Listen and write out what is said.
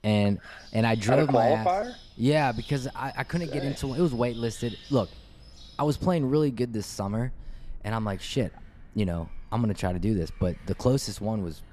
and and i drove my ass yeah because i, I couldn't Dang. get into it was wait-listed. look i was playing really good this summer and i'm like shit you know i'm going to try to do this but the closest one was